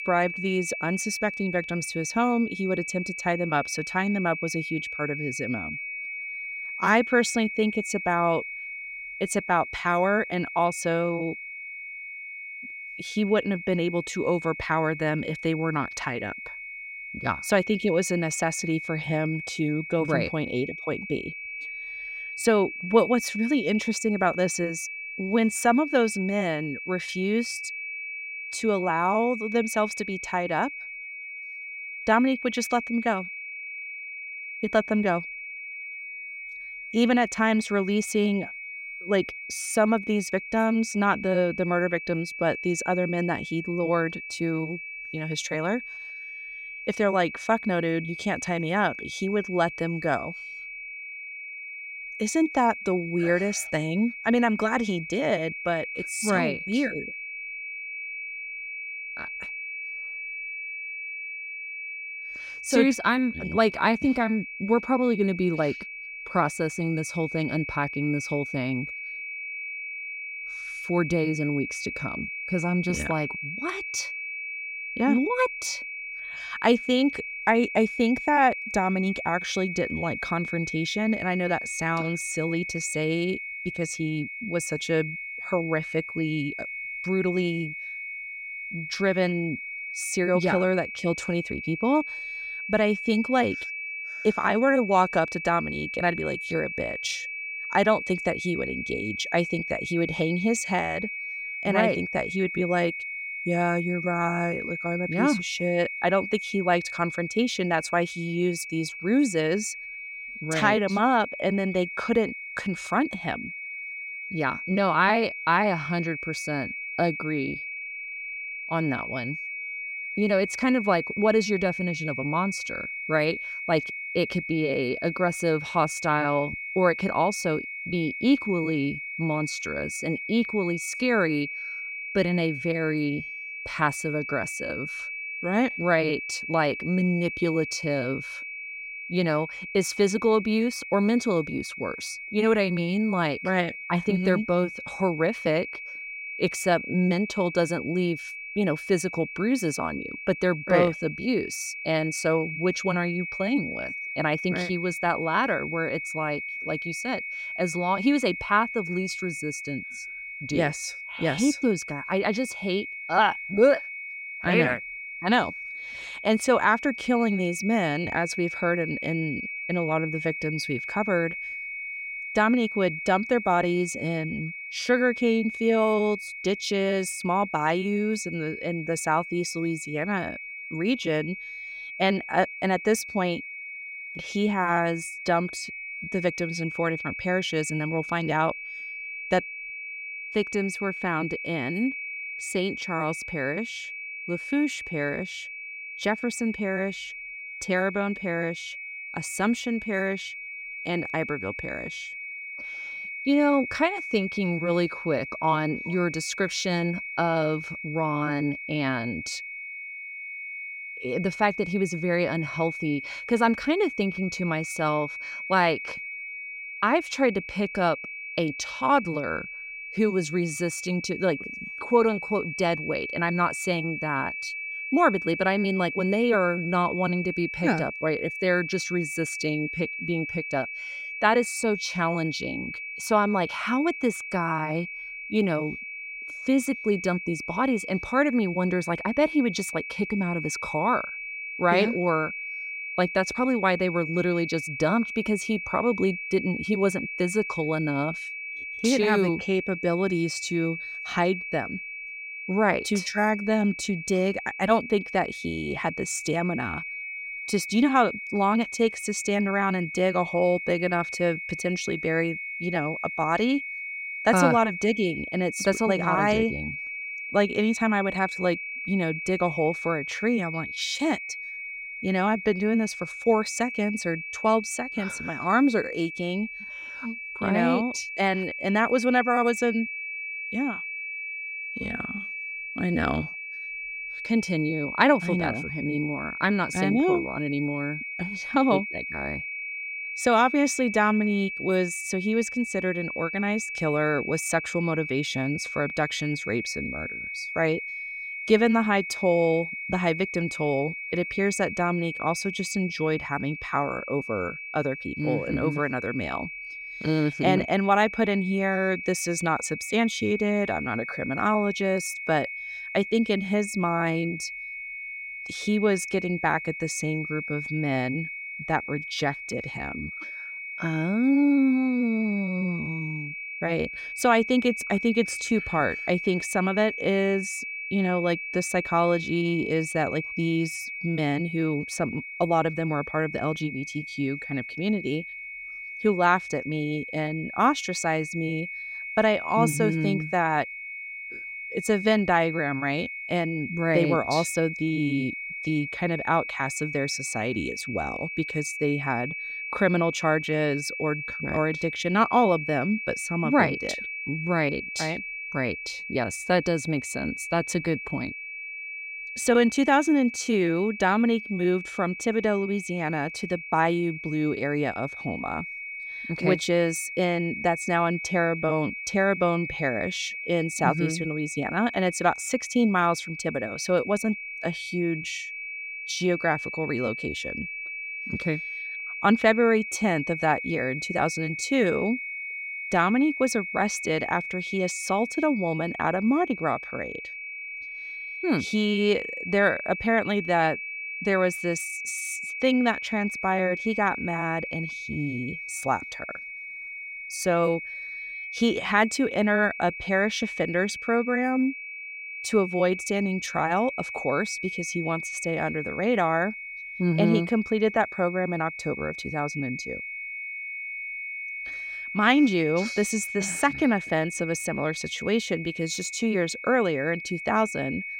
bribed these unsuspecting victims to his home, he would attempt to tie them up. So tying them up was a huge part of his MO. I personally think it's about it's about power, and also he wouldn't have been able to overpower them if they were not tied up. Yeah. So I think it was a necessity for him to go from right. point A to point B. So what, what's really interesting about this is when some of those men refused to allow themselves to be tied up, Dominique would just let them go. He'd let them go. Even at times releasing like some of these victims, not the the murder victims, but these other men that he lured to, you know, his trailer, if they're like, fuck no dude, you can't tie me up, he would let them go. Isn't that the weirdest thing? I mean, I'm glad he did, but it's so right. weird. Uh, so I'm you know, like, I think I'm. We're probably going to be like processing this whole thing, unpacking this whole thing for days and weeks to come. Because I'm just yeah. like, what? Yeah, what? I think. I, I think that Dominique actually didn't like confrontation, and I know that sounds silly to say because he was such a horrifically brutally driven serial yeah. killer that killed twenty three people. But I think like, if I were to walk up to Dominique and I'd be like, You're a bitch. I don't think that he would engage. I think that he would hang his head. And right. I think that he would be like, yeah, you're right. Like oh, I'm a yeah. piece of shit. I don't think he liked confrontation. That's why he used these ruses, right. tied him up, and then they couldn't confront him. Yeah, no, I I 100% agree on that one. You know, it's kind of like what is your definition of a monster, right? Like it could be a aggressive, hostile, or it could also be equally monstrous and equally scary, but in a very passive aggressive right right like manipulative you know is physical abuse or mental abuse worse you know what i mean like right i think mm-hmm. they're both horrific except mental doesn't leave you know physical bruises on you but they're both right. abuse and so which one are you playing with and i think right. he was that ladder where it's like like you said as long he was a path of least resistance Dude. Yes. I yes. Hate those guys. I, I just hate. Ugh, ugh. I, hate know, it. I know. And so after killing these men, as we've heard in, in in a lot of the victims we've covered, Dominique would dump their bodies in sugarcane fields, ditches, small bayous in the in the southeast Louisiana region. And uh, and at this point, he has dumped the victims in four different parishes, and then we'll find out. Victims were found in St. Charles Parish, LaFouche Parish, Jefferson Parish, Terrebonne Parish, Assumption Parish, and Iberville Parish. You know, kind of thinking really quick on your description of Ron and the fact that he was very unhealthy, because I'm kind of thinking to myself, like, I've tried to pick up a toddler who was resisting to like quote unquote dead weight and i'm not saying that morbidly but i mean like when they are not wanting to be picked yeah. up right if they're just resisting pick, being picked up that is so challenging so i'm like how would this guy you know physically dump these bodies and part of me wonders like i bet he would just like kick him out of his car right yeah. or like that's probably why they were literally just dumped because he probably didn't he wasn't physical enough he didn't to... have the capabilities to hide them. Right. To drag them, to dig. I don't think that he had the stamina. Just, do you know how long it takes to stand around and dig a hole big enough to potentially bury, you know, a body? That's uh, a lot of digging. And it's that's a like, lot I, of digging. like, anytime I would have to, like, you know, dig a hole for a tree, I'm like, shit, you know, I've been doing this for four seconds or 12 seconds. And my arms are aching. Point right. and and that was whenever I was in, yeah, yeah, I know. Continue. I don't feel I bad for him anymore. I'm not saying on anymore. I, know. I hate that guy. So obviously, Dominique was. So he was considered an organized killer with sexual motivations for abductions, rapes, and murders. Right. Given the high toll, the high victim toll, it appears that Dominique also just enjoyed having power over other people mm-hmm. and over another male. Mm-hmm. And, and what I put in here, this is not substantiated. I'm not a criminologist, but I think in his mind, he was getting back at the same group of men that rejected him. Oh, right. So I think it's I think it's two part. I think some of it is you know like the psychology is that like these men who some a lot of them were a part of the LGBTQ kind of community. Who laughed at me and ostracized me, but I also mm-hmm. think that it's a Venn diagram, right? And right. they were also the the kind of outcasts of their society as well because they had criminal charges or right. or addiction. Not all of them, but some of right. them did. Right, right, right. Yes, that does make sense. That's a good point. So in 2002, Dominique moved from Thibodaux, Louisiana, to the Bayou Blue area of Houma. Okay. Which is in, that's now in Terrebonne, Terrebonne Parish in mm-hmm. southeastern Louisiana. And it's about 16 miles from Thibodeau. So it wasn't a huge geographical relocation. Okay. On February 10th of that year, in 2002, Dominique was arrested after he assaulted a woman at a Mardi Gras parade. Hmm. He, there, apparently that. There was this thing that transpired. He got mad and he slapped her. So he had to enter a parish offenders program to avoid standing trial, of course, because he wants to stay under the radar. Mm-hmm. And he completed that program in October of 2002. Mind you, this is the second offense of a similar situation because just two years earlier in 2000.